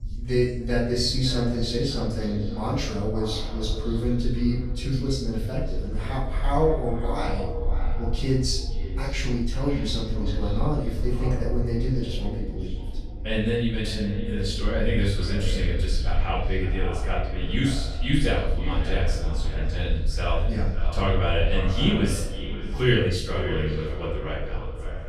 they, that this see something, say something mantra was, was proven to be toothless and ineffective. And how, how or why will kids actually tell you something is going on if they think that when they do, they just won't be believed? And then you mentioned in the story, I think this was interesting just about how big a deal this got to be use, used at with Lamont Jackson, the superintendent himself, yeah. to talk about it, and he was clearly struggling with what the right balance is.